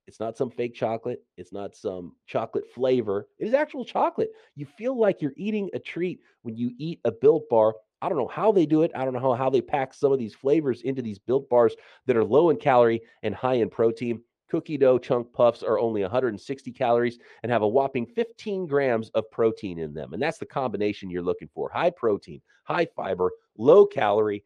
It's not some fake chocolate. It's not some chocolate flavor. It is actual chocolate. You feel like you're eating a treat when you eat a built bar. I don't know how they do it. I don't know how they pack some of these flavors into these built bars that are low in calorie and high in protein. Cookie dough chunk puffs are only 160 calories and have a whopping 15 grams of protein in them. And that's the combination you're looking for high protein, high fiber, low calorie.